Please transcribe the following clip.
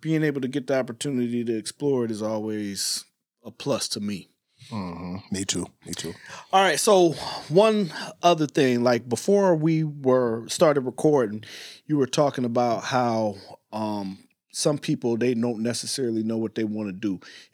being able to get the opportunity to explore it is always a plus to me Mm-hmm. Me too. Me too. All right. So one other thing, like before we were started recording, you were talking about how um, some people, they don't necessarily know what they want to do.